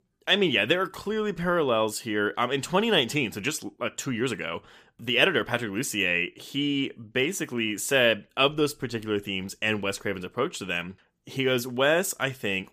I mean, yeah, there are clearly parallels here. Um, in 2019, so just uh, 2 years ago, the editor Patrick Lucier, he basically said of those particular themes and Wes Craven's approach to them, he goes, Wes. I think